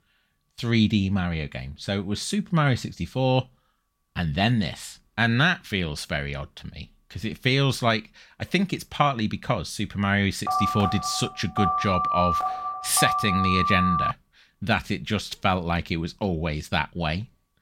3D Mario game. So it was Super Mario 64 and then this. And that feels very odd to me because it feels like I think it's partly because Super Mario 64 did such a good job of setting the agenda that it just felt like it was always that way.